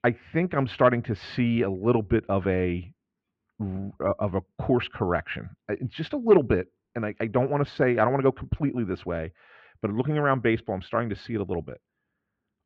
i think i'm starting to see a little bit of a of a course correction, just a little bit, and I, I don't want to say I don't want to go completely this way, but looking around baseball, I'm starting to see it a little bit.